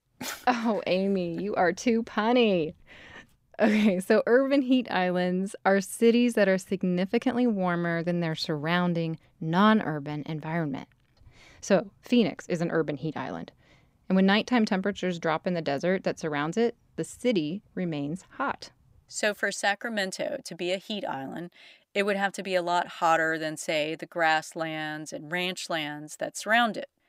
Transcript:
oh, Amy, you are too punny okay so urban heat islands are cities that are significantly warmer than their surrounding non-urban environment so phoenix is an urban heat island and when nighttime temperatures drop in the desert that surrounds it the city remains hot. so for sacramento to be a heat island it would have to be a lot hotter than say the grasslands and ranchlands that surround it